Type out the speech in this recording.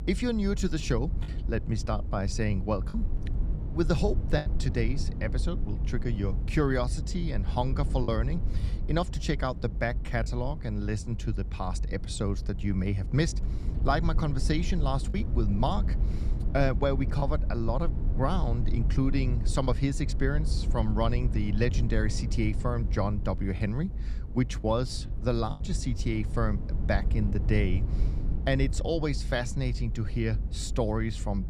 If you're new to the show, let me start by saying welcome, with the hope that today's episode will trigger your curiosity and hunger for learning, enough to check out the back catalogue and listen to the past episodes that you may have missed. Like my conversation last week with Mark. Uh, where we covered a lot of ground, including some of his experience from running the legendary CTA firm John W. Henry, which was the largest CTA firm back in the day. And it's always fascinating to hear stories from